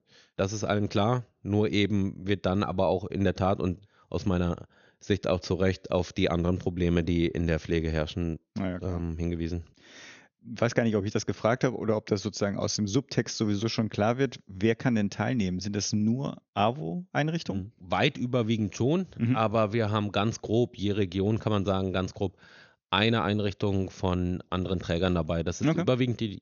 das ist allen klar. Nur eben wird dann aber auch in der Tat und aus meiner Sicht auch zu Recht auf die anderen Probleme, die in der Pflege herrschen, ja, ähm, hingewiesen. Ich weiß gar nicht, ob ich das gefragt habe oder ob das sozusagen aus dem Subtext sowieso schon klar wird. Wer kann denn teilnehmen? Sind das nur AWO-Einrichtungen? Weit überwiegend schon. Mhm. Aber wir haben ganz grob, je Region kann man sagen, ganz grob. Eine Einrichtung von anderen Trägern dabei. Das ist okay. überwiegend die